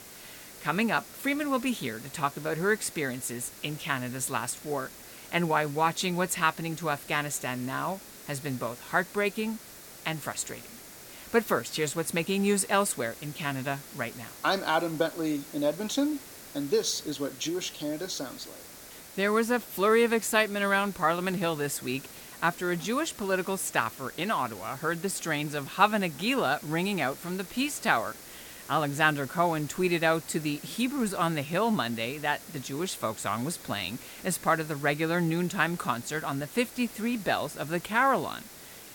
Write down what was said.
Coming up, Freeman will be here to talk about her experiences in Canada's last war and why watching what's happening to Afghanistan now has been both heartbreaking and frustrating. But first, here's what's making news elsewhere in Canada right now. I'm Adam Bentley in Edmonton, and this is what Jewish Canada sounds like there was a flurry of excitement around parliament hill this week after a jewish political staffer in ottawa heard the strains of havanagila ringing out from the peace tower alexander cohen tweeted out to the hebrews on the hill monday that the jewish folk song was playing as part of the regular noontime concert on the 53 bells of the carillon